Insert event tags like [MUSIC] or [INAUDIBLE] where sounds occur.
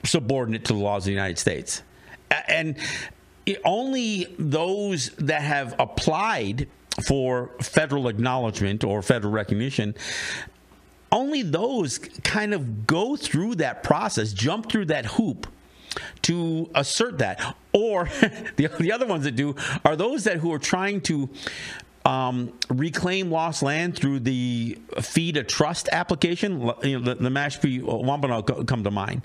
subordinate to the laws of the United States. A- and only those that have applied for federal acknowledgment or federal recognition only those kind of go through that process jump through that hoop to assert that or [LAUGHS] the, the other ones that do are those that who are trying to um, reclaim lost land through the feed a trust application you know, the, the mashpee wampanoag come to mind